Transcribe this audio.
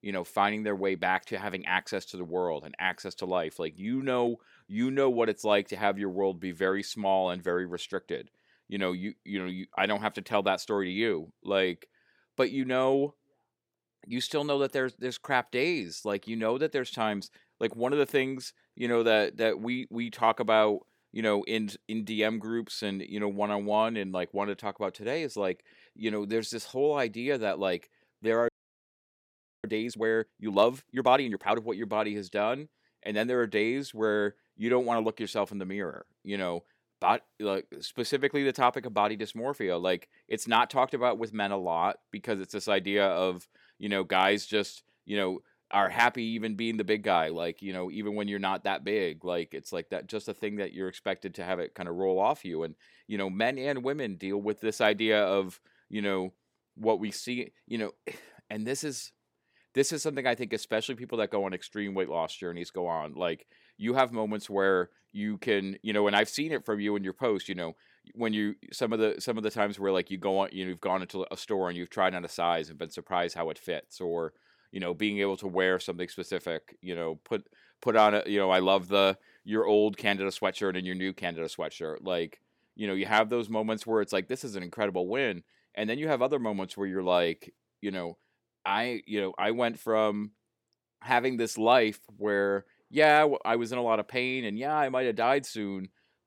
you know, finding their way back to having access to the world and access to life. like you know you know what it's like to have your world be very small and very restricted. you know, you you know you I don't have to tell that story to you, like, but you know you still know that there's there's crap days. like you know that there's times like one of the things you know that that we we talk about you know, in in DM groups and, you know, one on one and like wanted to talk about today is like, you know, there's this whole idea that like there are days where you love your body and you're proud of what your body has done. And then there are days where you don't want to look yourself in the mirror. You know, but like specifically the topic of body dysmorphia. Like it's not talked about with men a lot because it's this idea of, you know, guys just, you know, are happy even being the big guy like you know even when you're not that big like it's like that just a thing that you're expected to have it kind of roll off you and you know men and women deal with this idea of you know what we see you know and this is this is something i think especially people that go on extreme weight loss journeys go on like you have moments where you can you know and i've seen it from you in your post you know when you some of the some of the times where like you go on you know you've gone into a store and you've tried on a size and been surprised how it fits or you know being able to wear something specific you know put put on it you know i love the your old canada sweatshirt and your new canada sweatshirt like you know you have those moments where it's like this is an incredible win and then you have other moments where you're like you know i you know i went from having this life where yeah i was in a lot of pain and yeah i might have died soon